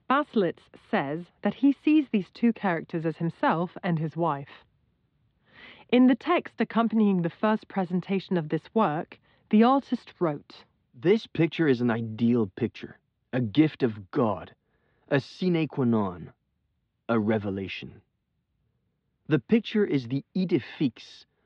Baslitz says that he sees these two characters as himself and his wife. In the text accompanying the first presentation of this work, the artist wrote This picture is an ideal picture. A gift of God, a sine qua non, a revelation. The picture is the edifice